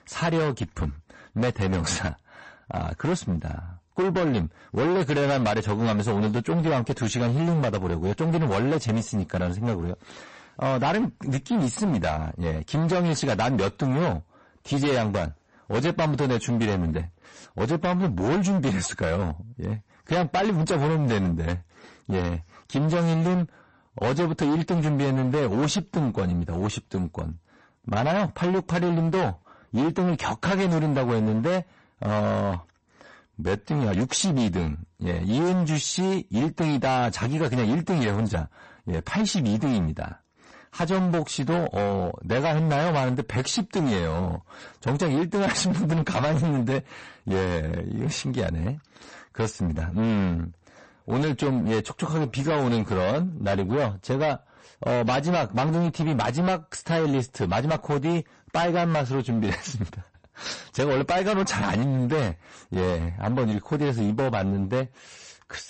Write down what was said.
사려 깊음 매 대명사 아 그렇습니다 꿀벌님 원래 그래라는 말에 적응하면서 오늘도 쫑디와 함께 두 시간 힐링 받아 보려고요. 쫑디는 원래 재밌으니까라는 생각으로요. 어 나름 느낌이 있습니다. 예 김정일 씨가 난몇 등이요? 기재 양반. 어젯밤부터 내 준비를 했는데. 어젯밤부터 뭘 준비했을까요? 를 예, 그냥 빨리 문자 보내면 되는데. 예. 김정일 님 어제부터 1등 준비했는데 50등권입니다. 50등권. 많아요. 8681 님도 1등을 격하게 노린다고 했는데 어몇 등이야? 62등. 예. 이은주 씨 1등이다. 자기가 그냥 1등이래 혼자. 예. 82등입니다. 하전복 씨도 어 내가 했나요? 말은데 110등이에요. 정작 1등 하신 분들은 가만히 있는데 예, 이거 신기하네. 그렇습니다. 음. 오늘 좀 예, 촉촉하게 비가 오는 그런 날이고요. 제가 어 마지막 망둥이 TV 마지막 스타일리스트 마지막 코디 빨간 맛으로 준비를 했습니다. 제가 원래 빨간 옷잘안 입는데 예, 한번 이렇게 코디해서 입어 봤는데